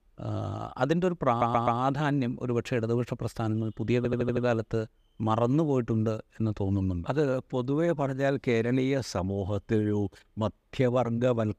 അതിൻ്റെ ഒരു പ്രാധാന്യം ഒരുപക്ഷെ ഇടതുപക്ഷ പ്രസ്ഥാനങ്ങൾ പുതിയ കാലത്ത് മറന്നു പോയിട്ടുണ്ട് എന്ന് തോന്നുന്നുണ്ട് അത് പൊതുവേ പറഞ്ഞാൽ കേരളീയ സമൂഹത്തിൽ